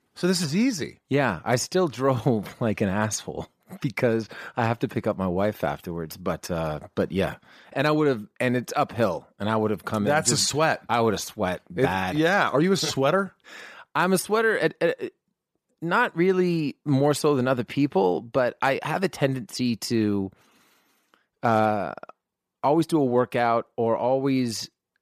so this is easy yeah i still drove like an asshole because i have to pick up my wife afterwards but uh but yeah and i would have and it's uphill and i would have come in that's just, a sweat i would have sweat bad it, yeah are you a sweater i'm a sweater at, at, not really more so than other people but i have a tendency to uh always do a workout or always